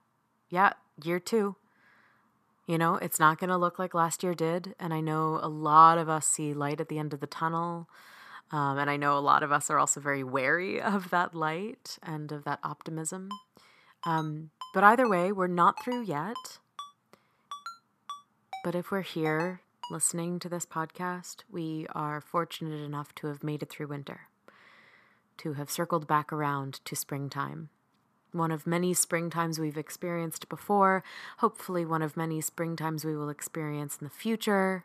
yeah, year two. You know, it's not going to look like last year did. And I know a lot of us see light at the end of the tunnel. Um, and I know a lot of us are also very wary of that light and of that optimism. Um, but either way, we're not through yet. But if we're here listening to this podcast, we are fortunate enough to have made it through winter, to have circled back around to springtime one of many springtimes we've experienced before, hopefully one of many springtimes we will experience in the future